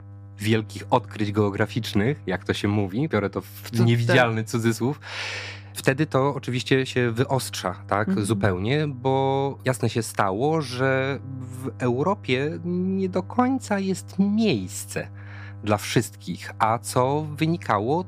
wielkich odkryć geograficznych jak to się mówi biorę to w niewidzialny cudzysłów Wtedy to oczywiście się wyostrza, tak, mm-hmm. zupełnie, bo jasne się stało, że w Europie nie do końca jest miejsce dla wszystkich, a co wynikało